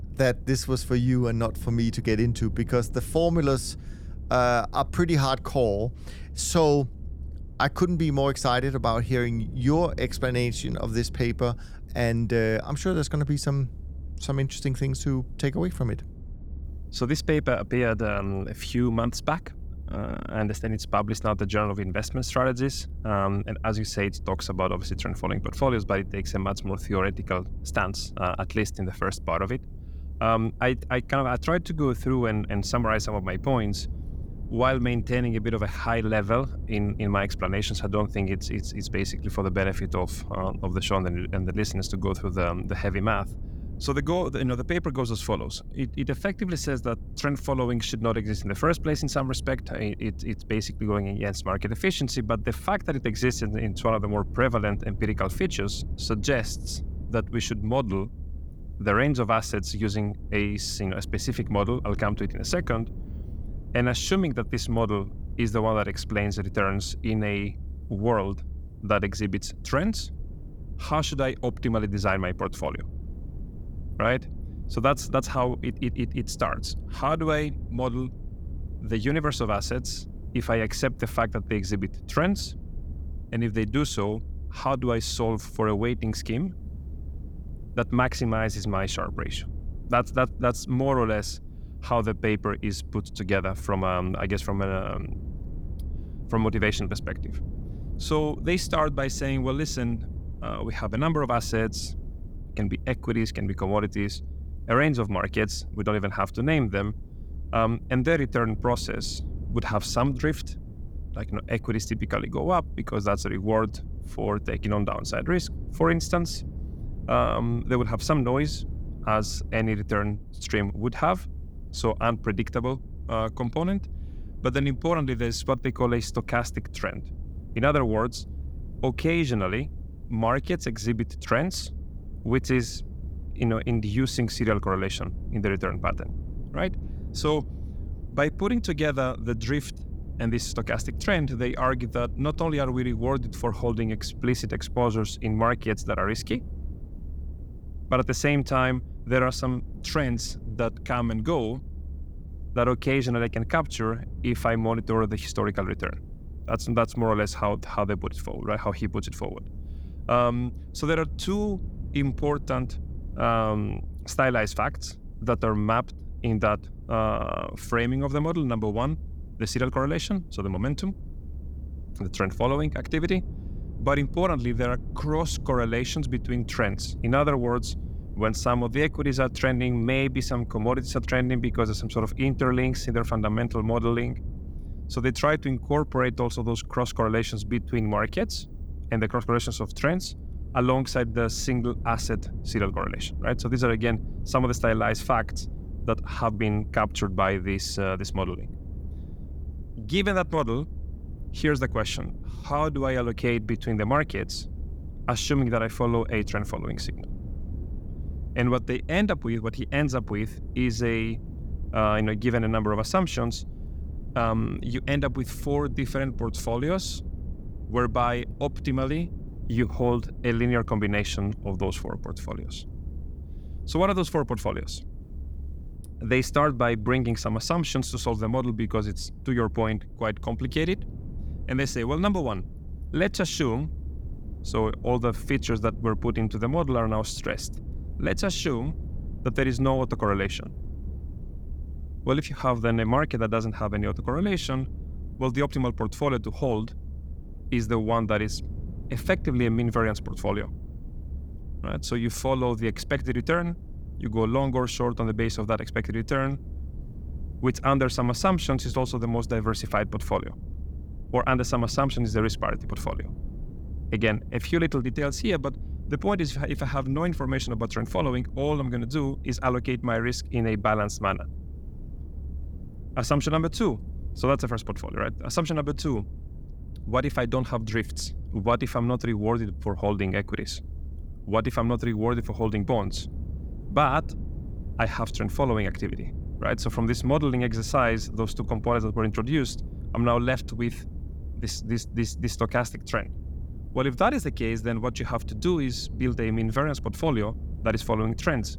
that this was for you and not for me to get into because the formulas uh, are pretty hardcore. So, I couldn't be more excited about hearing your explanation of this paper, and uh, I'm sure there's going to be some some interesting things to take away from it. So this paper appeared um, a few months back. Uh, I understand it's published now at the Journal of Investment Strategies, um, and as you say, it talks about obviously trend following portfolios, but it takes a much more theoretical stance, uh, at least in the first part of it. um I, I kind of I tried to go through and, and summarize some of my points. While maintaining a bit of a high level in, in my explanations, I don't think it's, it's, it's basically for the benefit of, uh, of the show and the listeners to go through the, um, the heavy math. So, the, goal, you know, the paper goes as follows it, it effectively says that trend following should not exist in the first place in some respect. It, it, it's basically going against market efficiency. But the fact that it exists in one of the more prevalent empirical features suggests that we should model the range of assets using a, you know, a specific model. I'll come to it in a second. And assuming that this model is the one that explains the returns in a world that exhibits trends, how should I optimally design my portfolio? Right? So that's, that's how it, it, it, it starts. How do I model the universe of assets if I accept the fact that they exhibit trends? And if they do so, how do I solve for a weighting scheme that maximizes my sharp ratio? That's, that, that's more or less how the paper is put together from, um, I guess, from a, um, from motivation perspective. So they start by saying, well, listen, uh, we have a number of assets, can be equities, can be commodities, a range of markets. We don't even have to name them. Um, and their return process would have some drift, like you know, equities typically go up because that's a reward for taking on downside risk, for instance. Um, they would have some noise as any return stream would have. So unpredictable uh, component. But then importantly, there's what they call a stochastic trend. In other words, occasionally markets exhibit trends, which is, you know, inducing serial correlation in the return pattern, right? So by putting together the drift and this stochastic trend, they argue that not only are we rewarded for holding explicit exposures in markets that are risky, but at the same time, there are some trends that come and go that occasionally I can capture if I monitor the historical return. That's, that's more or less how, how they put it forward, right? How he puts it forward. Um, so there are two important um, stylized facts that are mapped in that uh, framing of the model. Number one, the serial correlation, so the momentum and the trend following activity. But importantly, there are cross correlations between trends. In other words, when some of the equities are trending, maybe some commodities are trending because of some sort of interlinks in their fundamental modeling. So they try to incorporate also those cross correlations between markets and the cross correlations of trends alongside the single asset serial correlation, right? So these are, again, some of the stylized facts that have been captured by this, uh, this modeling. Given that model, here's the question How do I allocate between the markets, assuming that I follow a trend following signal? And what they end up with, what he ends up with, is a uh, you know, given a number of assumptions, um, you end up with four different portfolios whereby optimally you hold a linear combination of those four portfolios. So, what are those four portfolios? They start by bringing some assumptions to solve the model because it's, to your point, quite complicated. And they say, well, number one, let's assume so all the features that were put into the model are now stressed. Let's assume that there is no autocorrelation. Well, if you have then a market that doesn't have any autocorrelation, well, the optimal portfolio to hold is the one that is effectively a mean variance portfolio. Right? So you follow the expected return, you go long or short on the base of that expected return, which under some assumptions is also the most diversified portfolio. Or under some assumptions is the risk parity portfolio. Again, a few little details here, but the point is, if I have no information about trend following, all I'm going to do is allocate my risk in a balanced manner. Assumption number two, so that's the first portfolio, right? Assumption number two, what if I don't have drifts? What if I'm not rewarded for holding equities? What if I'm not rewarded for holding bonds? But I have trend following activity, right? So from this modeling exercise, those two components that were introduced, I'm now left with this, this, this, this stochastic trend. Well, if that is the case, then what you have to do is build a mean variance portfolio that is following trends.